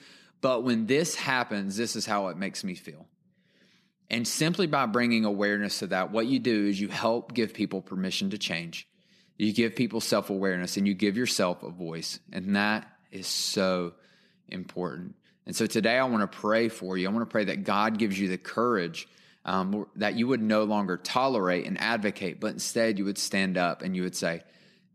But when this happens, this is how it makes me feel and simply by bringing awareness to that what you do is you help give people permission to change you give people self-awareness and you give yourself a voice and that is so important and so today i want to pray for you i want to pray that god gives you the courage um, that you would no longer tolerate and advocate but instead you would stand up and you would say